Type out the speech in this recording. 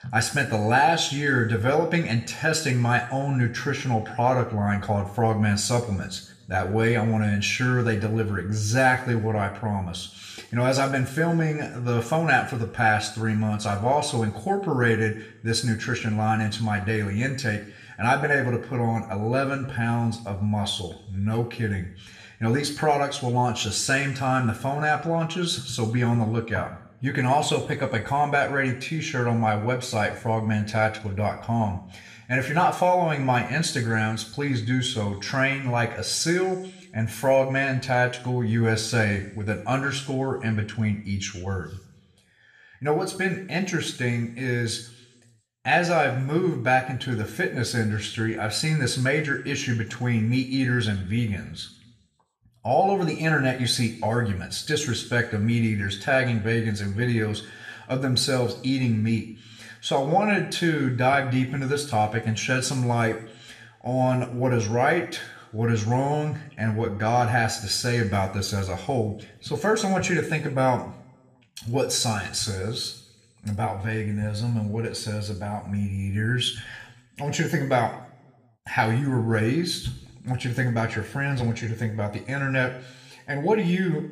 I spent the last year developing and testing my own nutritional product line called Frogman Supplements. That way I want to ensure they deliver exactly what I promise. You know, as I've been filming the phone app for the past three months, I've also incorporated this nutrition line into my daily intake and I've been able to put on 11 pounds of muscle. No kidding. You know, these products will launch the same time the phone app launches. So be on the lookout. You can also pick up a combat ready t shirt on my website, frogmantactical.com. And if you're not following my Instagrams, please do so. Train like a seal and frogmantacticalusa with an underscore in between each word. You know, what's been interesting is as I've moved back into the fitness industry, I've seen this major issue between meat eaters and vegans. All over the internet, you see arguments, disrespect of meat eaters, tagging vegans in videos of themselves eating meat. So, I wanted to dive deep into this topic and shed some light on what is right, what is wrong, and what God has to say about this as a whole. So, first, I want you to think about what science says about veganism and what it says about meat eaters. I want you to think about how you were raised. I want you to think about your friends. I want you to think about the internet. And what do you